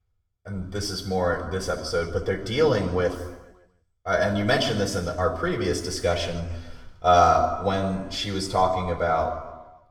and this is more this episode but they're dealing with uh, and you mentioned this in the, our previous discussion uh when she was talking about